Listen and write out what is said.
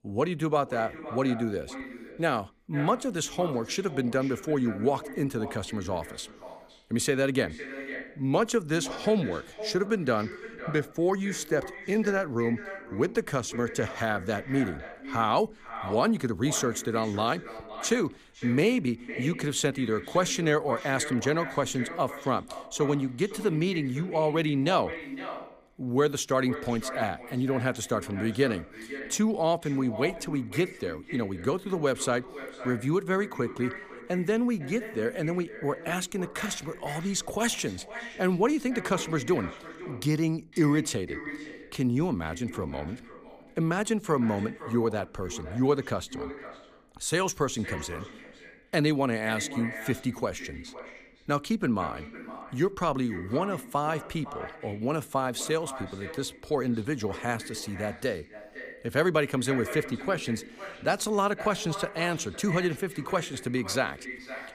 What do you do about that? What do you do this? Now, much of this homework should have been done before you walked into the customer's office. Let me say that again. Much of this homework should have been done before you stepped into that room with the customer to have that meeting. How? One, you could have researched it online. Two, maybe you could have sent either a questionnaire or asked them general questions up front. So when you get to the meeting, you already know where the starting points at and you don't have to start from the beginning too often we wait till we get there you know we go through the website review it very quickly and then we get there and then we are asking the customer all these questions and what do you think the customer's doing getting irritated can you imagine for a moment imagine for a moment you're that person you're the customer a salesperson comes in and they want to ask you 50 questions now keep in mind you're probably one of five people or one of five salespeople that this poor individual has to see that day. If everybody comes in with 50 questions, that's a lot of questions to answer, 250 questions to be exact.